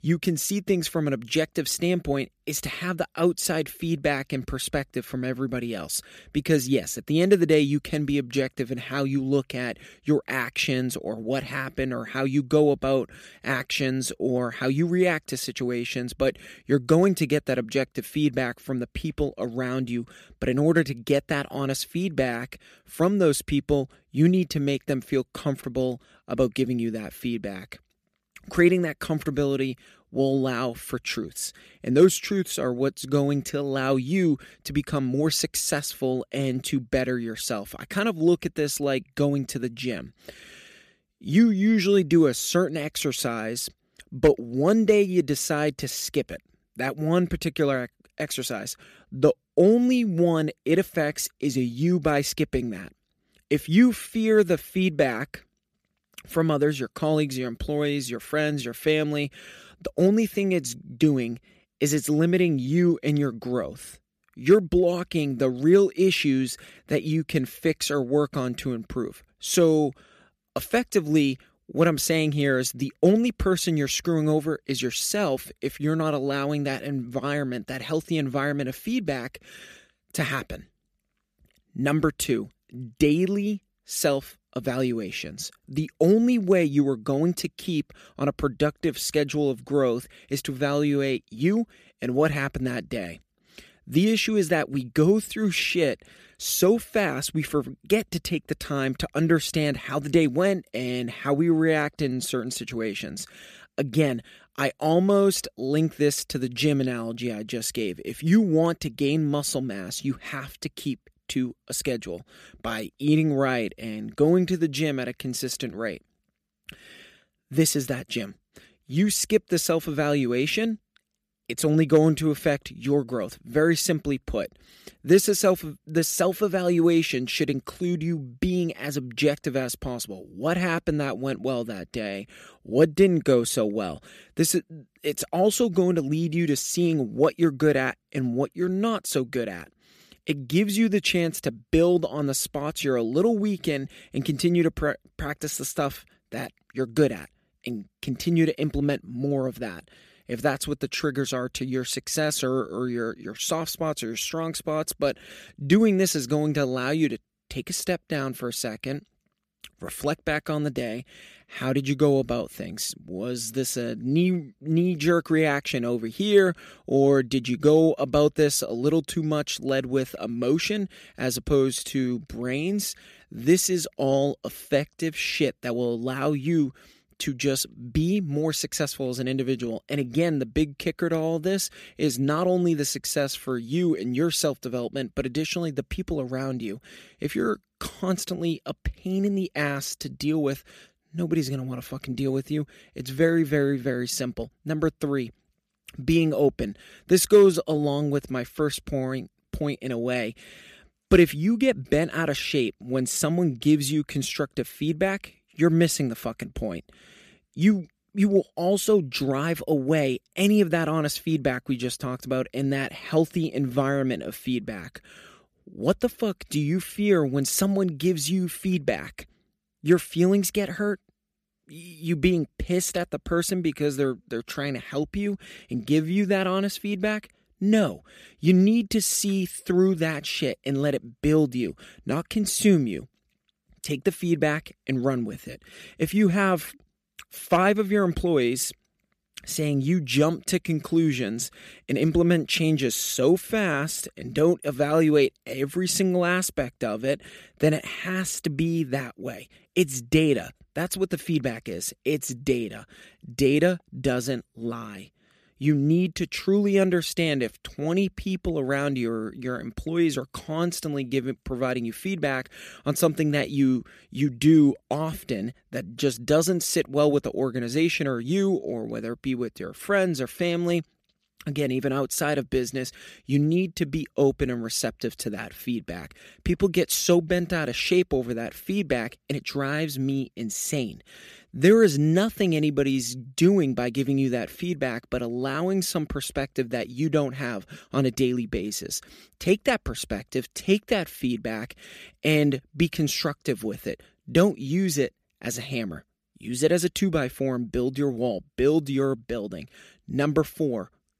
you can see things from an objective standpoint is to have the outside feedback and perspective from everybody else. Because, yes, at the end of the day, you can be objective in how you look at your actions or what happened or how you go about actions or how you react to situations. But you're going to get that objective feedback from the people around you. But in order to get that honest feedback from those people, you need to make them feel comfortable about giving you that feedback creating that comfortability will allow for truths and those truths are what's going to allow you to become more successful and to better yourself i kind of look at this like going to the gym you usually do a certain exercise but one day you decide to skip it that one particular exercise the only one it affects is a you by skipping that if you fear the feedback from others, your colleagues, your employees, your friends, your family. The only thing it's doing is it's limiting you and your growth. You're blocking the real issues that you can fix or work on to improve. So, effectively, what I'm saying here is the only person you're screwing over is yourself if you're not allowing that environment, that healthy environment of feedback to happen. Number two, daily self. Evaluations. The only way you are going to keep on a productive schedule of growth is to evaluate you and what happened that day. The issue is that we go through shit so fast we forget to take the time to understand how the day went and how we react in certain situations. Again, I almost link this to the gym analogy I just gave. If you want to gain muscle mass, you have to keep. To a schedule by eating right and going to the gym at a consistent rate. This is that gym. You skip the self evaluation; it's only going to affect your growth. Very simply put, this is self. The self evaluation should include you being as objective as possible. What happened that went well that day? What didn't go so well? This it's also going to lead you to seeing what you're good at and what you're not so good at. It gives you the chance to build on the spots you're a little weak in, and continue to pr- practice the stuff that you're good at, and continue to implement more of that, if that's what the triggers are to your success or, or your your soft spots or your strong spots. But doing this is going to allow you to take a step down for a second reflect back on the day how did you go about things was this a knee knee jerk reaction over here or did you go about this a little too much led with emotion as opposed to brains this is all effective shit that will allow you to just be more successful as an individual. And again, the big kicker to all of this is not only the success for you and your self development, but additionally the people around you. If you're constantly a pain in the ass to deal with, nobody's gonna wanna fucking deal with you. It's very, very, very simple. Number three, being open. This goes along with my first point, point in a way. But if you get bent out of shape when someone gives you constructive feedback, you're missing the fucking point. You, you will also drive away any of that honest feedback we just talked about in that healthy environment of feedback. What the fuck do you fear when someone gives you feedback? Your feelings get hurt? You being pissed at the person because they' they're trying to help you and give you that honest feedback? No. You need to see through that shit and let it build you, not consume you. Take the feedback and run with it. If you have five of your employees saying you jump to conclusions and implement changes so fast and don't evaluate every single aspect of it, then it has to be that way. It's data. That's what the feedback is it's data. Data doesn't lie. You need to truly understand if twenty people around you, or your employees, are constantly giving, providing you feedback on something that you you do often that just doesn't sit well with the organization or you, or whether it be with your friends or family again, even outside of business, you need to be open and receptive to that feedback. people get so bent out of shape over that feedback, and it drives me insane. there is nothing anybody's doing by giving you that feedback but allowing some perspective that you don't have on a daily basis. take that perspective, take that feedback, and be constructive with it. don't use it as a hammer. use it as a two-by-four. And build your wall. build your building. number four